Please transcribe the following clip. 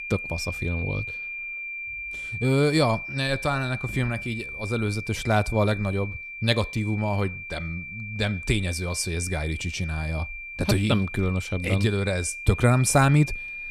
tök a film volt. Ö, ja, talán ennek a filmnek így az előzetes látva a legnagyobb negatívuma, hogy nem, nem tényező az, hogy ez Guy Ritchie csinálja. Tehát, hát, hogy nem különösebben. egyelőre ez tökre nem számít,